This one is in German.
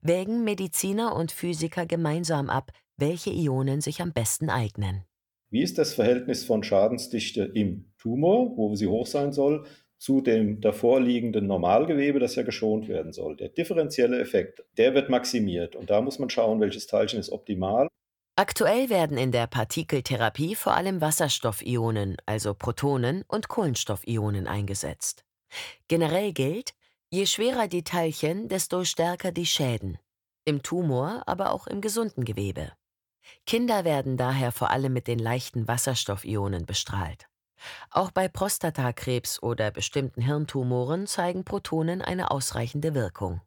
wägen Mediziner und Physiker gemeinsam ab, welche Ionen sich am besten eignen. Wie ist das Verhältnis von Schadensdichte im Tumor, wo sie hoch sein soll, zu dem davorliegenden Normalgewebe, das ja geschont werden soll? Der differenzielle Effekt, der wird maximiert und da muss man schauen, welches Teilchen ist optimal. Aktuell werden in der Partikeltherapie vor allem Wasserstoffionen, also Protonen und Kohlenstoffionen eingesetzt. Generell gilt, je schwerer die Teilchen, desto stärker die Schäden. Im Tumor, aber auch im gesunden Gewebe. Kinder werden daher vor allem mit den leichten Wasserstoffionen bestrahlt. Auch bei Prostatakrebs oder bestimmten Hirntumoren zeigen Protonen eine ausreichende Wirkung.